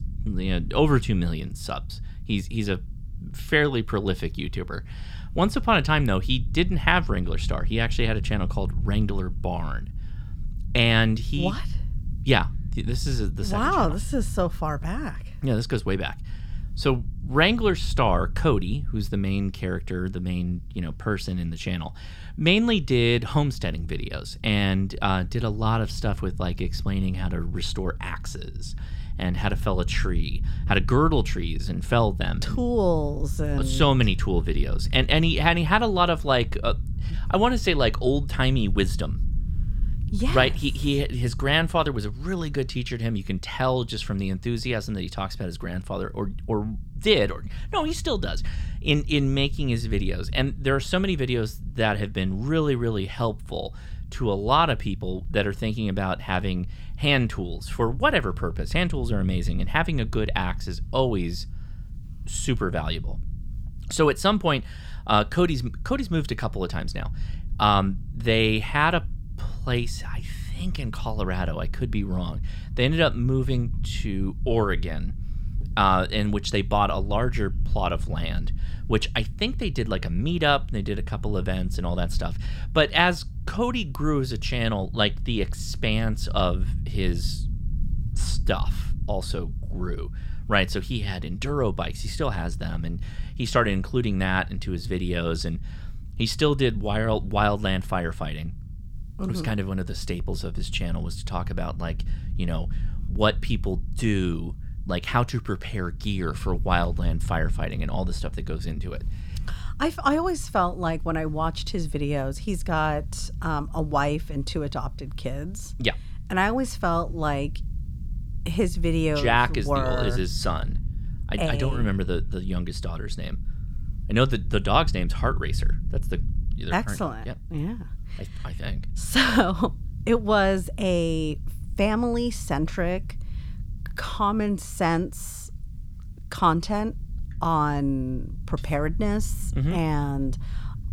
you know, over two million subs. He's he's a fairly prolific YouTuber. Once upon a time, though, he didn't have Wrangler Star. He actually had a channel called Wrangler Barn, and he what? Yeah, this is the second wow. Channel. This is so far back. Yeah, this goes way back. So Wrangler Star Cody, who's the main character, the main you know person in the channel, mainly did homesteading videos and uh, did a lot of stuff with like explaining how to restore axes and how to fell a tree, how to girdle trees and fell them and tools and so many tool videos and and he, and he had a lot of like uh, I want to say like old timey wisdom. Yeah. Right. He, he, his grandfather was a really good teacher to him. You can tell just from the enthusiasm that he talks about his grandfather or, or did, or no, he still does in, in making his videos. And there are so many videos that have been really, really helpful to a lot of people that are thinking about having hand tools for whatever purpose. Hand tools are amazing. And having a good axe is always super valuable. So at some point, uh, Cody's, Cody's moved a couple of times now. Um, they had a, Place, I think in Colorado, I could be wrong. They ended up moving to Oregon, uh, in which they bought a larger plot of land, which I think they did like a meetup, and they did a couple events and all that stuff. But as Cody grew as a channel, like the expanse of his stuff also grew, right? So he had enduro bikes, he still has them, and he started including that into his videos, and he still did wild, wildland firefighting. It was mm-hmm. kind of one of the staples of his channel was to talk about like you know what people do like how to prepare gear for wildland firefighting and all the stuff that goes into it. I I always felt like when I watched his videos, he's got um, a wife and two adopted kids. Yeah, and I always felt like his video Jack is were... the, is his son. I a... I don't remember the, the youngest daughter's name. I know the the dog's name's Heart Racer. That's the excellent. Yeah, yeah. I, th- I think so. It was a family centric, common sense content on preparedness mm-hmm. and